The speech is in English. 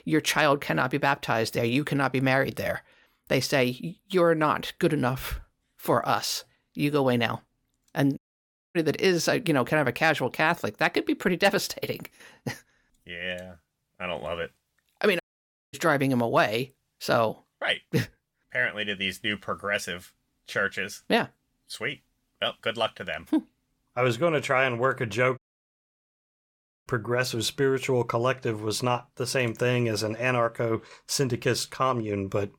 your child cannot be baptized there, you cannot be married there. They say you're not good enough for us. You go away now. And somebody that is, a, you know, kind of a casual Catholic, that could be pretty devastating. yeah, I don't love it. I mean, is driving him away. So right. Apparently, to these new progressive churches. Yeah sweet well good luck to them i was going to try and work a joke progressive spiritual collective was not the same thing as an anarcho-syndicist commune but